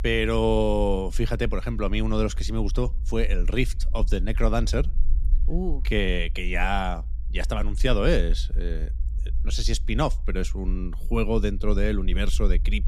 Pero fíjate, por ejemplo, a mí uno de los que sí me gustó fue el Rift of the Necro Dancer, uh. que, que ya, ya estaba anunciado. ¿eh? es eh, No sé si es spin-off, pero es un juego dentro del universo de